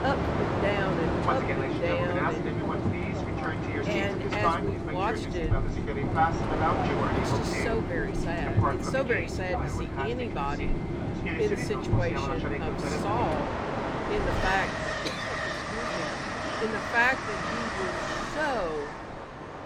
up and down and up and down and and as we've watched it, it's just so very sad. It's so very sad to see anybody in the situation of Saul in the fact. Excuse me, in the fact that he was so,